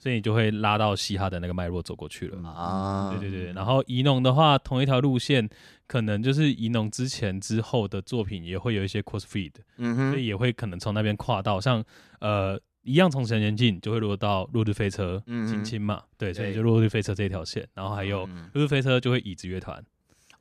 ，所以你就会拉到嘻哈的那个脉络走过去了啊、uh-huh. 嗯。对对对，然后移农的话，同一条路线，可能就是移农之前之后的作品也会有一些 cross feed，、嗯、所以也会可能从那边跨到像呃一样，从神贤俊就会落到《落日飞车》嗯、亲亲嘛，对，所以就《落日飞车》这条线，然后还有《落日飞车》就会椅子乐团。嗯